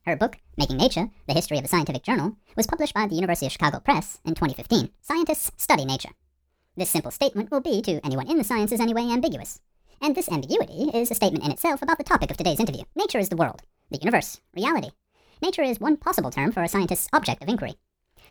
Her book, Making Nature The History of a Scientific Journal, was published by the University of Chicago Press in 2015. Scientists study nature. This simple statement will be, to anyone in the sciences anyway, ambiguous. And this ambiguity is a statement in itself about the topic of today's interview. Nature is the world, the universe, reality. Nature is one possible term for a scientist's object of inquiry.